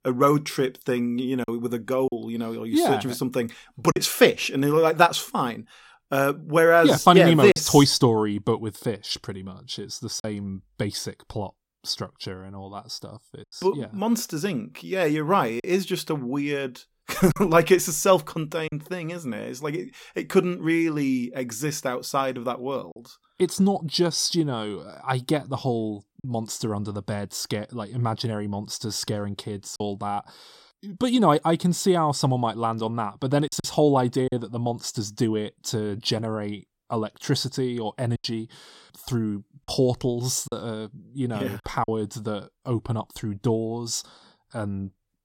a road trip thing you know with a goal you know or you yeah. search for something but it's fish and they're like that's fine uh whereas yeah, yeah, Nemo this toy story but with fish pretty much it's the same basic plot structure and all that stuff it's but yeah. monsters inc yeah you're right it is just a weird like it's a self-contained thing isn't it it's like it, it couldn't really exist outside of that world it's not just, you know, i get the whole monster under the bed, scare, like imaginary monsters scaring kids, all that. but, you know, I, I can see how someone might land on that. but then it's this whole idea that the monsters do it to generate electricity or energy through portals that are, you know, yeah. powered, that open up through doors. and